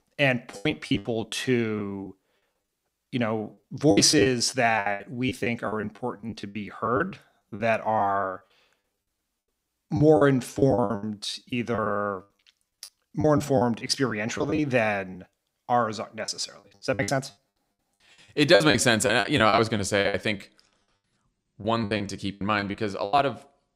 and point people to, you know, voices that we think are important to be heard that are. More informed, either more informed experientially than ours are necessarily. Does that make sense? It does make sense. And, you know, I was going to say, I think one thing to keep in mind, because a lot of